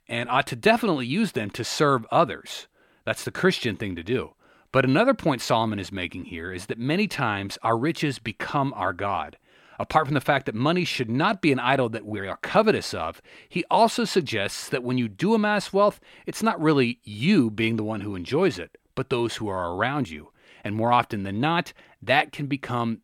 and ought to definitely use them to serve others. That's the Christian thing to do. But another point Solomon is making here is that many times our riches become our god. Apart from the fact that money should not be an idol that we are covetous of, he also suggests that when you do amass wealth, it's not really you being the one who enjoys it, but those who are around you. And more often than not, that can become